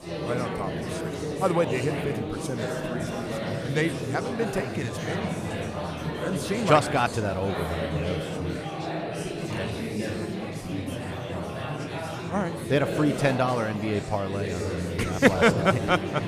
Right on top of this three. By the way, they hit fifty percent of their threes last night, and they haven't been taking as many. Doesn't seem just like just they- got to that over. By the way, that was sweet. Okay. All right, they had a free ten dollars NBA parlay on the, uh, the app last night.